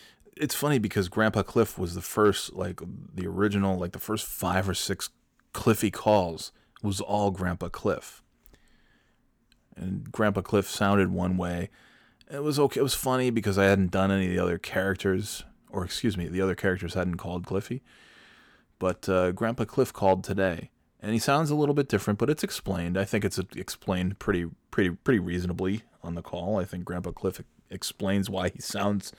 it's funny because Grandpa Cliff was the first, like the original, like the first five or six Cliffy calls was all Grandpa Cliff. And Grandpa Cliff sounded one way. It was okay. It was funny because I hadn't done any of the other characters, or excuse me, the other characters hadn't called Cliffy, but uh, Grandpa Cliff called today, and he sounds a little bit different. But it's explained. I think it's explained pretty, pretty, pretty reasonably on the call. I think Grandpa Cliff explains why he sounds